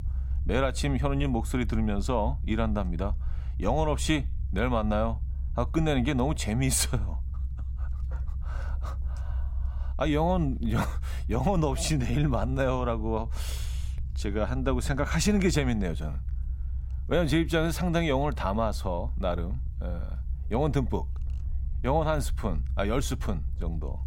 매일 아침 현우님 목소리 들으면서 일한답니다. 영혼 없이 내일 만나요. 아, 끝내는 게 너무 재미있어요. 아 영혼 영 영혼, 영혼 없이 내일 만나요라고 제가 한다고 생각하시는 게 재밌네요 저는 왜냐 면제 입장에서는 상당히 영혼을 담아서 나름 에, 영혼 듬뿍 영혼 한 스푼 아열 스푼 정도